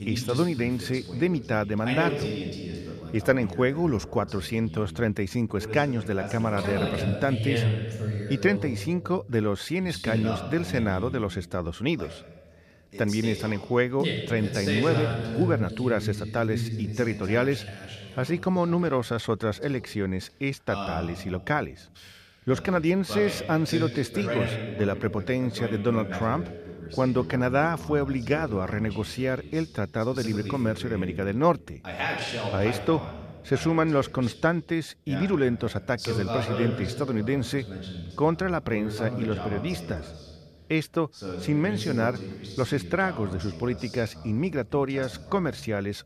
estadounidense de mitad de mandato. Están en juego los 435 escaños de la Cámara de Representantes y 35 de los 100 escaños del Senado de los Estados Unidos. También están en juego 39 gubernaturas estatales y territoriales, así como numerosas otras elecciones estatales y locales. Los canadienses han sido testigos de la prepotencia de Donald Trump cuando Canadá fue obligado a renegociar el Tratado de Libre Comercio de América del Norte. A esto se suman los constantes y virulentos ataques del presidente estadounidense contra la prensa y los periodistas. Esto sin mencionar los estragos de sus políticas inmigratorias, comerciales